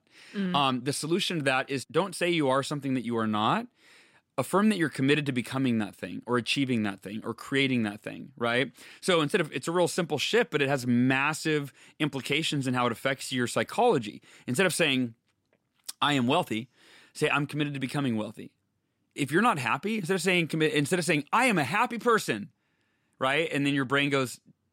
Mm-hmm. Um, the solution to that is don't say you are something that you are not affirm that you're committed to becoming that thing or achieving that thing or creating that thing right so instead of it's a real simple shit but it has massive implications in how it affects your psychology instead of saying i am wealthy say i'm committed to becoming wealthy if you're not happy instead of saying instead of saying i am a happy person right and then your brain goes